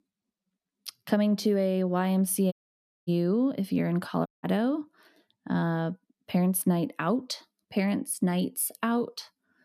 coming to a YMCA you, if you're in Colorado, uh, Parents Night Out, Parents Nights Out.